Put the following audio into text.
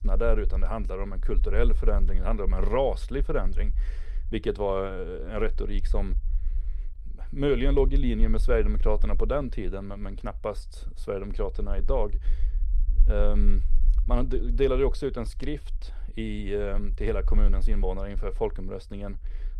utan det handlar om en kulturell förändring, det handlar om en raslig förändring. Vilket var en retorik som möjligen låg i linje med Sverigedemokraterna på den tiden men knappast Sverigedemokraterna idag. Man delade också ut en skrift i, till hela kommunens invånare inför folkomröstningen.